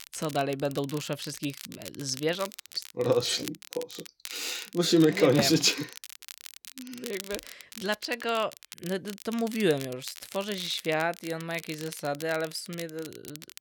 Co dalej będą dusze wszystkich zwierząt? Proszę. Musimy kończyć. Jakby, dlaczego, no, to mówiłem już, stworzy się świat i on ma jakieś zasady, ale w sumie